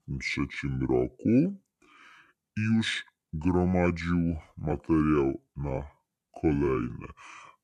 roku i już gromadził materiał na Kolejne.